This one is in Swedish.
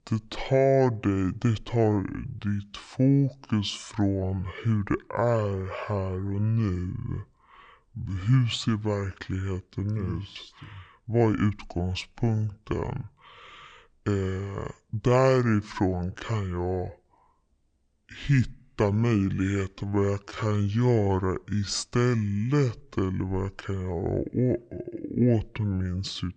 det tar, dig, det tar ditt fokus från hur det är här och nu. Hur ser verkligheten ut? Vad är utgångspunkten? Eh, därifrån kan jag hitta möjligheter, vad jag kan göra istället. Eller vad jag kan göra å- åt min